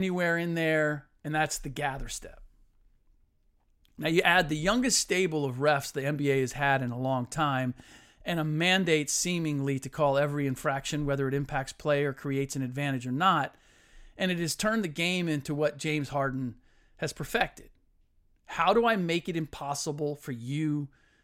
in there, and that's the gather step. Now, you add the youngest stable of refs the NBA has had in a long time, and a mandate seemingly to call every infraction, whether it impacts play or creates an advantage or not. And it has turned the game into what James Harden has perfected. How do I make it impossible for you